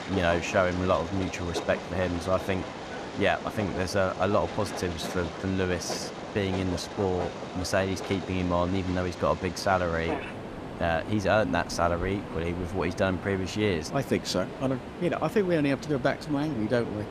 you know, show him a lot of mutual respect for him. So I think, yeah, I think there's a, a lot of positives for, for Lewis being in the sport, Mercedes keeping him on, even though he's got a big salary. Uh, he's earned that salary equally with what he's done in previous years. I think so. I don't, you know, I think we only have to go back to Miami, don't we?